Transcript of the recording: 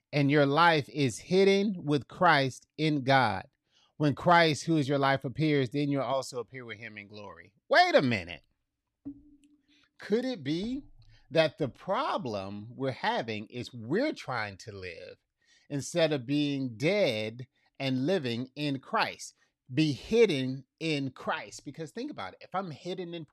and your life is hidden with Christ in God. When Christ, who is your life, appears, then you'll also appear with him in glory. Wait a minute. Could it be that the problem we're having is we're trying to live instead of being dead and living in Christ? Be hidden in Christ. Because think about it if I'm hidden in